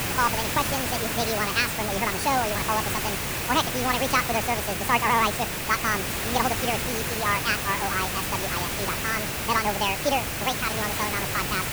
to follow up with any questions that you maybe you want to ask from what you heard on the show or you want to follow up with something, or heck, if you even want to reach out for their services besides r-o-i you can get a hold of Peter. It's P-E-T-E-R at R-O-I-S-W-I-F-T dot Head on over there. Peter, it's great having you on the Sellernomics podcast.